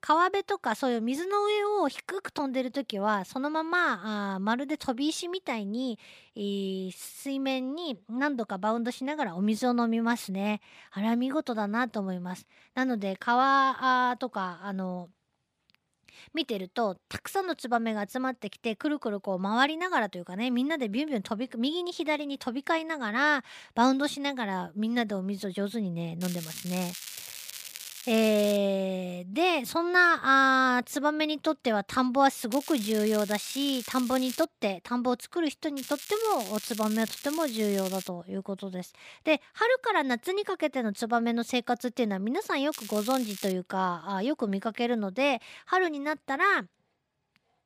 川辺とかそういう水の上を低く飛んでる時はそのまままるで飛び石みたいに、えー、水面に何度かバウンドしながらお水を飲みますねあら見事だなと思いますなので川あーとか、あの見てるとたくさんのツバメが集まってきてくるくるこう回りながらというかねみんなでビュンビュン飛び右に左に飛び交いながらバウンドしながらみんなでお水を上手にね飲んでますね。えー、でそんなツバメにとっては田んぼはすごく重要だし田んぼにとって田んぼを作る人にとっても春から夏にかけてのツバメの生活っていうのは皆さんよくご存知というかよく見かけるので春になったら